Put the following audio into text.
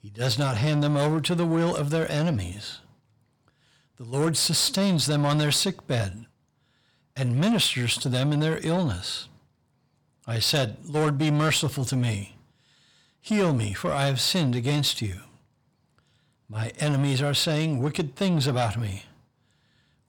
He does not hand them over to the will of their enemies the lord sustains them on their sick bed and ministers to them in their illness i said lord be merciful to me heal me for i have sinned against you. my enemies are saying wicked things about me